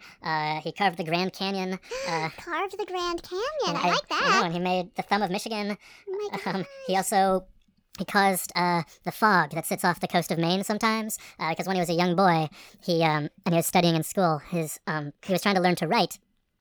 uh, he carved the grand canyon uh, carved the grand canyon I, I like that I know, and he made the thumb of michigan oh my um, he also he caused uh, the fog that sits off the coast of Maine sometimes, uh, because when he was a young boy, he um, and he was studying in school. His um, he was trying to learn to write,